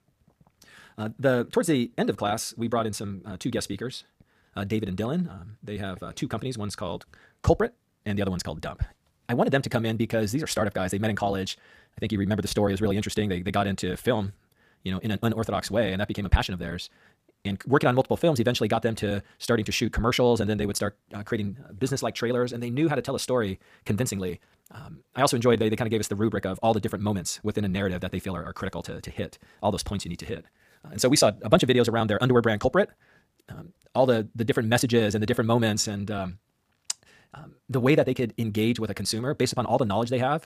uh, the towards the end of class we brought in some uh, two guest speakers uh, David and Dylan um, they have uh, two companies one's called culprit and the other one's called Dump. I wanted them to come in because these are startup guys. They met in college. I think you remember the story is really interesting. They they got into film, you know, in an unorthodox way, and that became a passion of theirs. And working on multiple films, eventually got them to starting to shoot commercials, and then they would start uh, creating business like trailers. And they knew how to tell a story convincingly. Um, I also enjoyed they, they kind of gave us the rubric of all the different moments within a narrative that they feel are, are critical to, to hit, all those points you need to hit. Uh, and so we saw a bunch of videos around their underwear brand culprit, um, all the, the different messages and the different moments and um, um, the way that they could engage with a consumer based upon all the knowledge they have